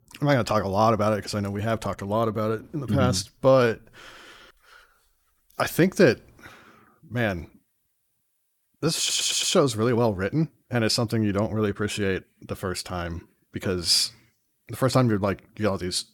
I'm not gonna talk a lot about it because I know we have talked a lot about it in the mm-hmm. past, but I think that man, this show really is really well written and it's something you don't really appreciate the first time because the first time you're like you got these